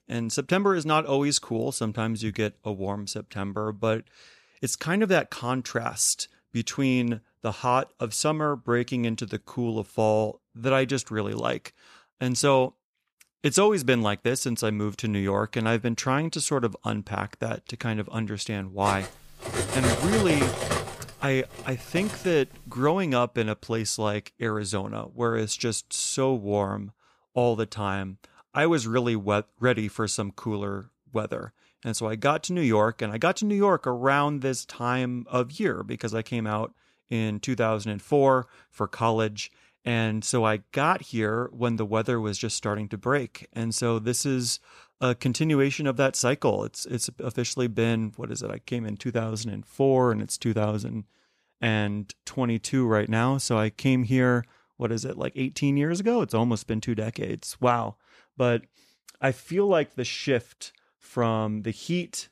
And September is not always cool. Sometimes you get a warm September, but it's kind of that contrast between the hot of summer breaking into the cool of fall that i just really like and so it's always been like this since i moved to new york and i've been trying to sort of unpack that to kind of understand why and really i i think that growing up in a place like arizona where it's just so warm all the time i was really wet, ready for some cooler weather and so i got to new york and i got to new york around this time of year because i came out in 2004 for college and so i got here when the weather was just starting to break and so this is a continuation of that cycle it's it's officially been what is it i came in 2004 and it's 2022 right now so i came here what is it like 18 years ago it's almost been two decades wow but i feel like the shift from the heat